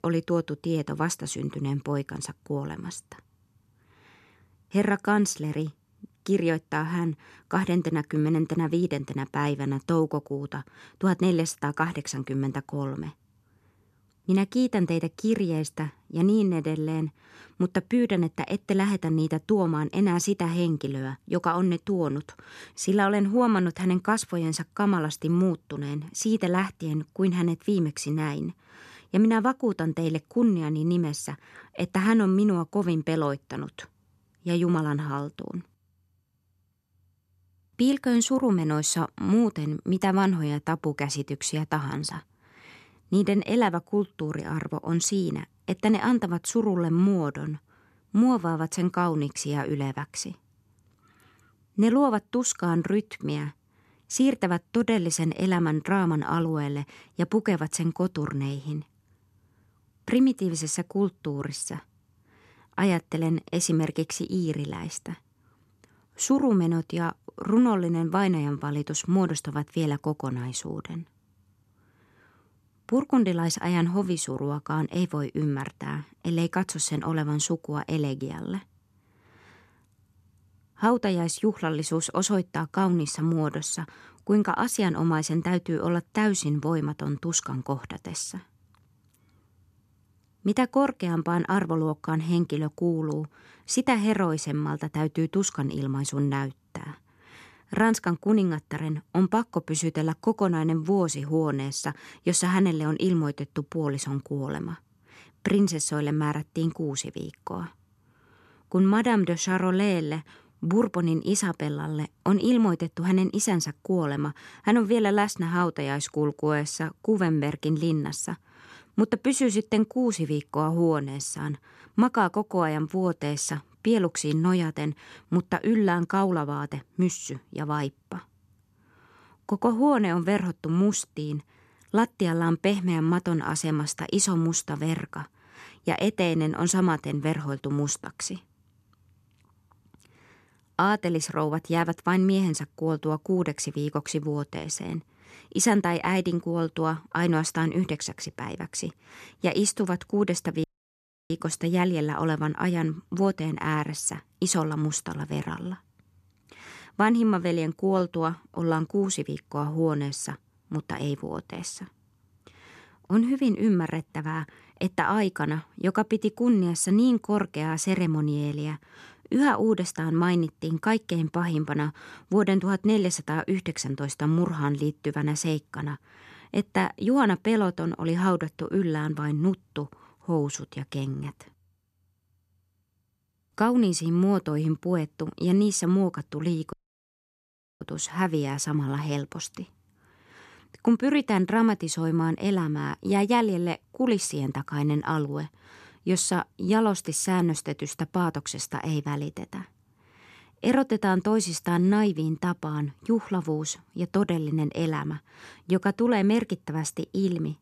oli tuotu tieto vastasyntyneen poikansa kuolemasta. Herra kansleri, kirjoittaa hän 25. päivänä toukokuuta 1483. Minä kiitän teitä kirjeistä ja niin edelleen, mutta pyydän, että ette lähetä niitä tuomaan enää sitä henkilöä, joka on ne tuonut, sillä olen huomannut hänen kasvojensa kamalasti muuttuneen siitä lähtien kuin hänet viimeksi näin. Ja minä vakuutan teille kunniani nimessä, että hän on minua kovin peloittanut ja Jumalan haltuun. Piilköön surumenoissa muuten mitä vanhoja tapukäsityksiä tahansa. Niiden elävä kulttuuriarvo on siinä, että ne antavat surulle muodon, muovaavat sen kauniksi ja yleväksi. Ne luovat tuskaan rytmiä, siirtävät todellisen elämän draaman alueelle ja pukevat sen koturneihin. Primitiivisessä kulttuurissa ajattelen esimerkiksi iiriläistä. Surumenot ja Runollinen vainajan valitus muodostavat vielä kokonaisuuden. Purkundilaisajan hovisuruokaan ei voi ymmärtää, ellei katso sen olevan sukua elegialle. Hautajaisjuhlallisuus osoittaa kaunissa muodossa, kuinka asianomaisen täytyy olla täysin voimaton tuskan kohdatessa. Mitä korkeampaan arvoluokkaan henkilö kuuluu, sitä heroisemmalta täytyy tuskan ilmaisun näyttää. Ranskan kuningattaren on pakko pysytellä kokonainen vuosi huoneessa, jossa hänelle on ilmoitettu puolison kuolema. Prinsessoille määrättiin kuusi viikkoa. Kun Madame de Charolelle, Bourbonin Isabellalle, on ilmoitettu hänen isänsä kuolema, hän on vielä läsnä hautajaiskulkuessa Kuvenbergin linnassa, mutta pysyy sitten kuusi viikkoa huoneessaan. Makaa koko ajan vuoteessa pieluksiin nojaten, mutta yllään kaulavaate, myssy ja vaippa. Koko huone on verhottu mustiin, lattialla on pehmeän maton asemasta iso musta verka ja eteinen on samaten verhoiltu mustaksi. Aatelisrouvat jäävät vain miehensä kuoltua kuudeksi viikoksi vuoteeseen – isän tai äidin kuoltua ainoastaan yhdeksäksi päiväksi ja istuvat kuudesta viikosta jäljellä olevan ajan vuoteen ääressä isolla mustalla veralla. Vanhimman veljen kuoltua ollaan kuusi viikkoa huoneessa, mutta ei vuoteessa. On hyvin ymmärrettävää, että aikana, joka piti kunniassa niin korkeaa seremonieliä, Yhä uudestaan mainittiin kaikkein pahimpana vuoden 1419 murhaan liittyvänä seikkana, että Juona Peloton oli haudattu yllään vain nuttu, housut ja kengät. Kauniisiin muotoihin puettu ja niissä muokattu liikutus häviää samalla helposti. Kun pyritään dramatisoimaan elämää, jää jäljelle kulissien takainen alue, jossa jalosti säännöstetystä paatoksesta ei välitetä. Erotetaan toisistaan naiviin tapaan juhlavuus ja todellinen elämä, joka tulee merkittävästi ilmi